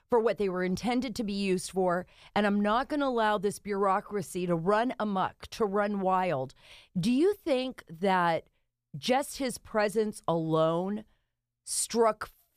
for what they were intended to be used for, and I'm not going to allow this bureaucracy to run amuck, to run wild." Do you think that just his presence alone struck